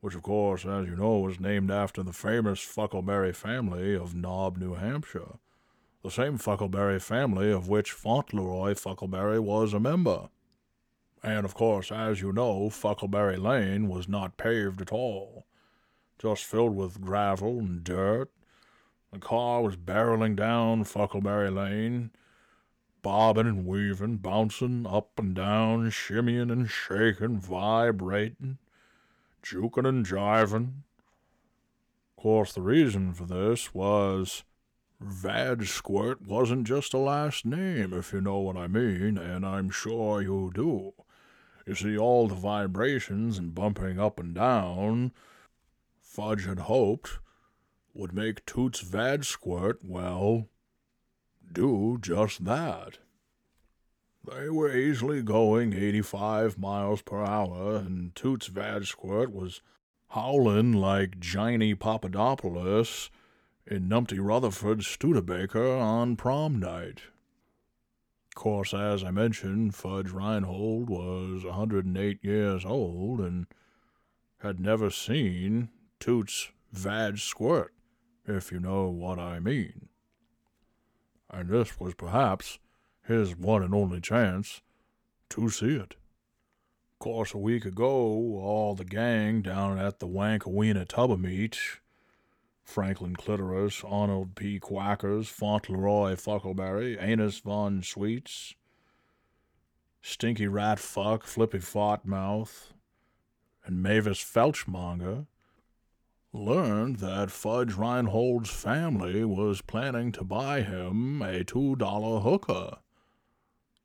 which, of course, as you know, was named after the famous Fuckleberry family of Knob, New Hampshire, the same Fuckleberry family of which Fauntleroy Fuckleberry was a member. And, of course, as you know, Fuckleberry Lane was not paved at all, just filled with gravel and dirt. The car was barreling down Fuckleberry Lane, bobbing and weaving, bouncing up and down, shimmying and shaking, vibrating, juking and jiving. Of course, the reason for this was Vad Squirt wasn't just a last name, if you know what I mean, and I'm sure you do. You see, all the vibrations and bumping up and down, Fudge had hoped, would make Toots Vadsquirt, well, do just that. They were easily going 85 miles per hour, and Toots Vadsquirt was howling like Jiny Papadopoulos in Numpty Rutherford's Studebaker on prom night. Course, as I mentioned, Fudge Reinhold was 108 years old and had never seen Toot's Vag Squirt, if you know what I mean. And this was perhaps his one and only chance to see it. Course, a week ago, all the gang down at the Wankawena Tubbermeat Franklin Clitoris, Arnold P. Quackers, Fauntleroy Fuckleberry, Anus Von Sweets, Stinky Rat Fuck, Flippy Fart Mouth, and Mavis Felchmonger learned that Fudge Reinhold's family was planning to buy him a two dollar hooker.